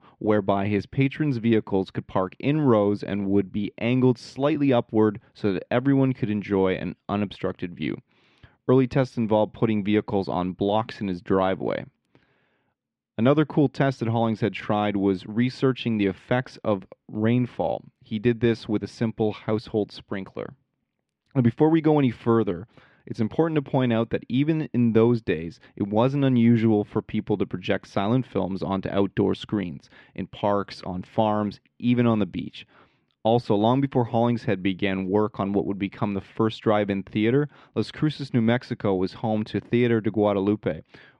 whereby his patrons' vehicles could park in rows and would be angled slightly upward so that everyone could enjoy an unobstructed view. Early tests involved putting vehicles on blocks in his driveway. Another cool test that Hollings had tried was researching the effects of rainfall. He did this with a simple household sprinkler. Before we go any further, it's important to point out that even in those days, it wasn't unusual for people to project silent films onto outdoor screens, in parks, on farms, even on the beach. Also, long before Hollingshead began work on what would become the first drive in theater, Las Cruces, New Mexico, was home to Theater de Guadalupe.